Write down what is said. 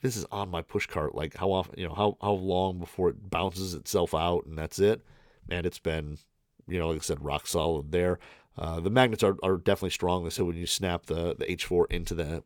this is on my push cart. Like how off, you know, how how long before it bounces itself out and that's it? And it's been, you know, like I said, rock solid there. Uh, The magnets are are definitely strong. So when you snap the the H4 into the